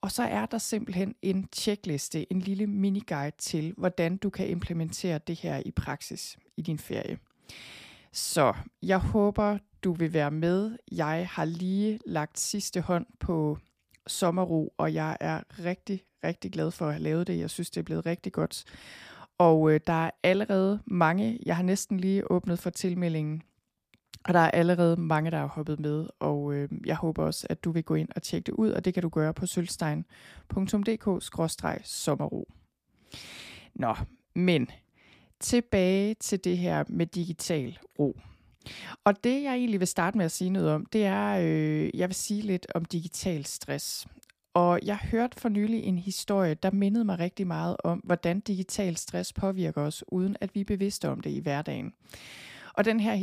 og så er der simpelthen en checkliste, en lille mini guide til hvordan du kan implementere det her i praksis i din ferie. Så jeg håber du vil være med. Jeg har lige lagt sidste hånd på sommerro og jeg er rigtig rigtig glad for at have lavet det. Jeg synes det er blevet rigtig godt, og øh, der er allerede mange. Jeg har næsten lige åbnet for tilmeldingen. Og der er allerede mange der har hoppet med, og jeg håber også, at du vil gå ind og tjekke det ud, og det kan du gøre på sølsteindk sommerro Nå, men tilbage til det her med digital ro. Og det jeg egentlig vil starte med at sige noget om, det er, øh, jeg vil sige lidt om digital stress. Og jeg hørte for nylig en historie, der mindede mig rigtig meget om, hvordan digital stress påvirker os uden at vi er bevidste om det i hverdagen. Og den her